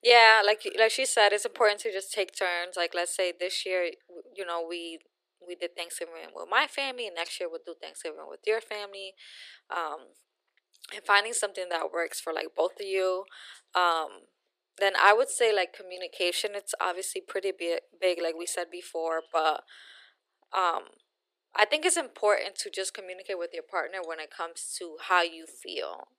yeah, like like she said, it's important to just take turns, like let's say this year you know we we did Thanksgiving with my family, and next year we'll do Thanksgiving with your family, um, and finding something that works for like both of you, um. Then I would say like communication, it's obviously pretty big like we said before, but um I think it's important to just communicate with your partner when it comes to how you feel